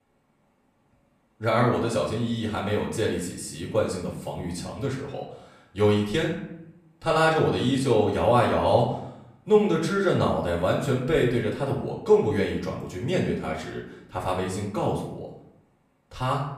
然而，我的小心翼翼还没有建立起习惯性的防御墙的时候，有一天，他拉着我的衣袖摇啊摇，弄得支着脑袋、完全背对着他的我更不愿意转过去面对他时，他发微信告诉我，他